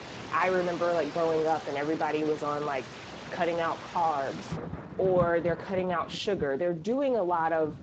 I remember like growing up and everybody was on like cutting out carbs or they're cutting out sugar. They're doing a lot of